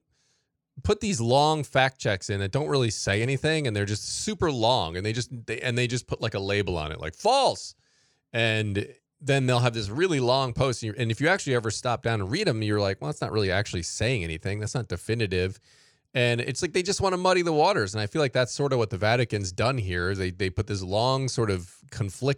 Put these long fact checks in that don't really say anything, and they're just super long, and they just they, and they just put like a label on it, like false, and then they'll have this really long post. And, you, and if you actually ever stop down and read them, you're like, well, it's not really actually saying anything. That's not definitive, and it's like they just want to muddy the waters. And I feel like that's sort of what the Vatican's done here. They they put this long sort of